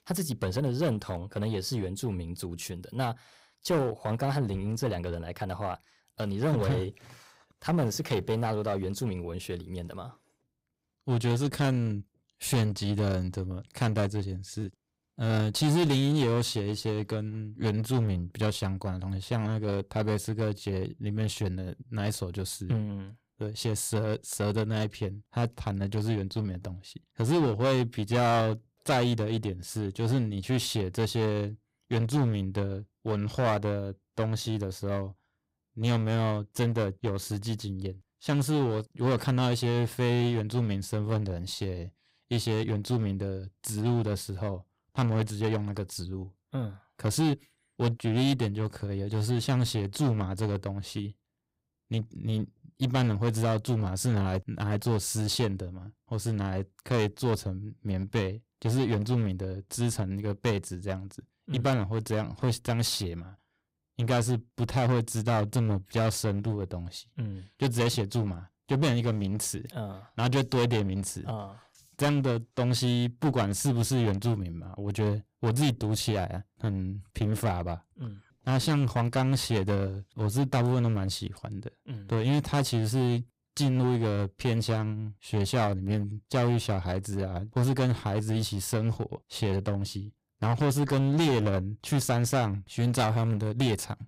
他自己本身的认同，可能也是原住民族群的。那就黄冈和林英这两个人来看的话，呃，你认为他们是可以被纳入到原住民文学里面的吗？我觉得是看选集的人怎么看待这件事。呃，其实林英也有写一些跟原住民比较相关的东西，像那个台北诗歌节里面选的那一首就是，嗯,嗯，对，写蛇蛇的那一篇，他谈的就是原住民的东西。可是我会比较在意的一点是，就是你去写这些原住民的文化的东西的时候，你有没有真的有实际经验？像是我，我有看到一些非原住民身份的人写一些原住民的植物的时候。他们会直接用那个植物，嗯，可是我举例一点就可以，了。就是像写苎码这个东西，你你一般人会知道苎码是拿来拿来做丝线的嘛，或是拿来可以做成棉被，就是原住民的织成一个被子这样子，嗯、一般人会这样会这样写嘛，应该是不太会知道这么比较深度的东西，嗯，就直接写苎码就变成一个名词，嗯，然后就會多一点名词嗯。这样的东西，不管是不是原住民嘛，我觉得我自己读起来很平乏吧。嗯，那像黄冈写的，我是大部分都蛮喜欢的。嗯，对，因为他其实是进入一个偏乡学校里面教育小孩子啊，或是跟孩子一起生活写的东西，然后或是跟猎人去山上寻找他们的猎场